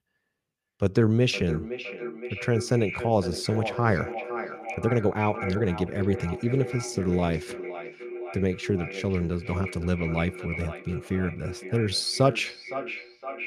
but their mission their transcendent cause is so much higher that they're going to go out and they're going to give everything even if it's their life to make sure their children don't have to live a life where they have to be in fear of this there's such